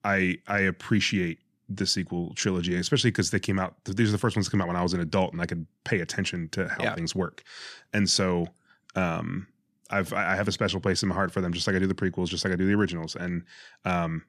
i i appreciate the sequel trilogy, especially because they came out these are the first ones to come out when I was an adult and I could pay attention to how yeah. things work. And so um I've I have a special place in my heart for them just like I do the prequels, just like I do the originals. And um